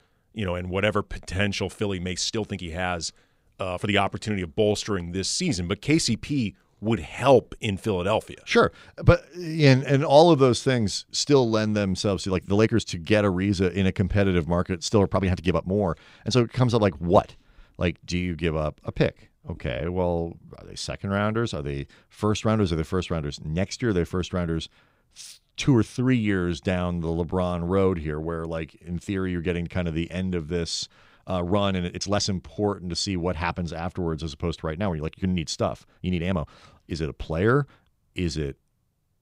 You know, and whatever potential Philly may still think he has. Uh, for the opportunity of bolstering this season but kcp would help in philadelphia sure but and, and all of those things still lend themselves to like the lakers to get a in a competitive market still are probably gonna have to give up more and so it comes up like what like do you give up a pick okay well are they second rounders are they first rounders are they first rounders next year Are they first rounders th- two or three years down the lebron road here where like in theory you're getting kind of the end of this uh, run and it's less important to see what happens afterwards as opposed to right now where you're like you're gonna need stuff you need ammo is it a player is